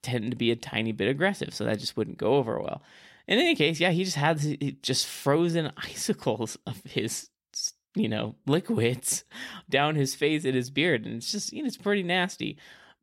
tend to be a tiny bit aggressive, so that just wouldn't go over well. In any case, yeah, he just has he just frozen icicles of his, you know, liquids down his face and his beard, and it's just, you know, it's pretty nasty.